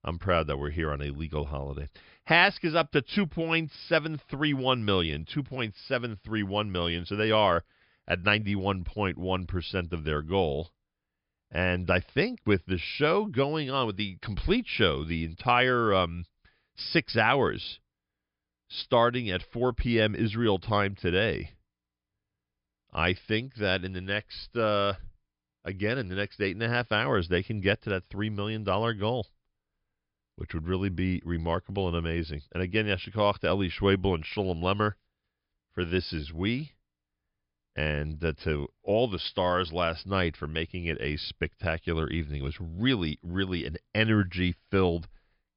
i'm proud that we're here on a legal holiday. hask is up to 2.731 million 2.731 million so they are at 91.1% of their goal and i think with the show going on with the complete show the entire um six hours starting at 4 p.m israel time today. I think that in the next, uh, again, in the next eight and a half hours, they can get to that $3 million goal, which would really be remarkable and amazing. And again, yes, to Eli Schwabel and Shulam Lemmer for This Is We, and uh, to all the stars last night for making it a spectacular evening. It was really, really an energy filled